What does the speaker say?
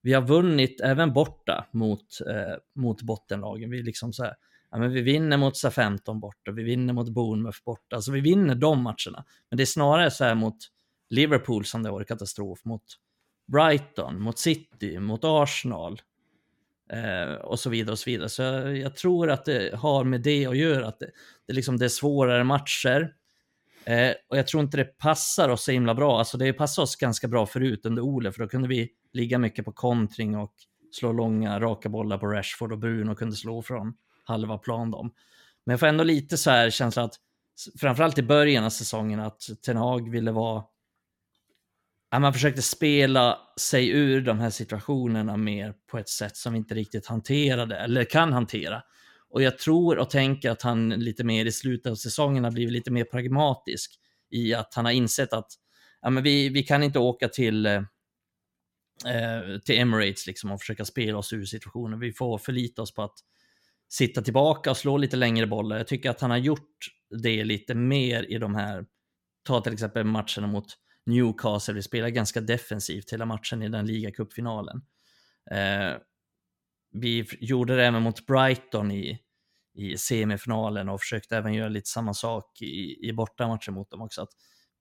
vi har vunnit även borta mot, eh, mot bottenlagen. Vi är liksom så här, Ja, men vi vinner mot Savantum bort Borta, vi vinner mot Bournemouth Borta, alltså, vi vinner de matcherna. Men det är snarare så här mot Liverpool som det var katastrof, mot Brighton, mot City, mot Arsenal eh, och så vidare. och så vidare så jag, jag tror att det har med det att göra, att det, det, liksom, det är svårare matcher. Eh, och Jag tror inte det passar oss så himla bra. Alltså, det passade oss ganska bra förut under Ole, för då kunde vi ligga mycket på kontring och slå långa, raka bollar på Rashford och Bruno och kunde slå från halva plan dem. Men jag får ändå lite så här känsla att framförallt i början av säsongen att Ten Hag ville vara. Att man försökte spela sig ur de här situationerna mer på ett sätt som vi inte riktigt hanterade eller kan hantera. Och jag tror och tänker att han lite mer i slutet av säsongen har blivit lite mer pragmatisk i att han har insett att ja, men vi, vi kan inte åka till. Eh, till Emirates liksom och försöka spela oss ur situationen. Vi får förlita oss på att sitta tillbaka och slå lite längre bollar. Jag tycker att han har gjort det lite mer i de här, ta till exempel matcherna mot Newcastle. Vi spelar ganska defensivt hela matchen i den ligacupfinalen. Eh, vi f- gjorde det även mot Brighton i, i semifinalen och försökte även göra lite samma sak i, i borta matchen mot dem också. Att